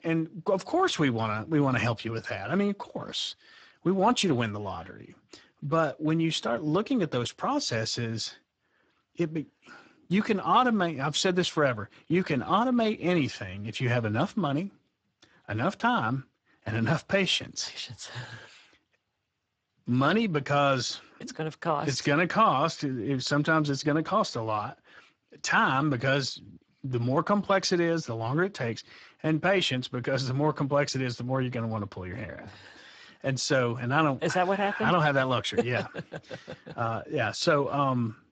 and of course we wanna we wanna help you with that. I mean, of course we want you to win the lottery. But when you start looking at those processes, it becomes... You can automate, I've said this forever. You can automate anything if you have enough money, enough time, and enough patience. Patience. money because it's going to cost. It's going to cost. Sometimes it's going to cost a lot. Time because the more complex it is, the longer it takes. And patience because the more complex it is, the more you're going to want to pull your hair out. And so, and I don't. Is that what happened? I don't have that luxury. Yeah. uh, yeah. So, um